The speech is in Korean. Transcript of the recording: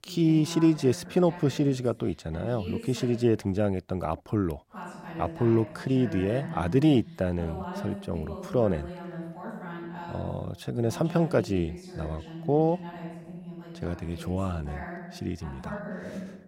시리즈의 스피노프 시리즈가 또 있잖아요. 로키 시리즈에 등장했던 그 아폴로 아폴로 크리드의 아들이 있다는 설정으로 풀어낸 어 최근에 3편까지 나왔고 제가 되게 좋아하는 시리즈입니다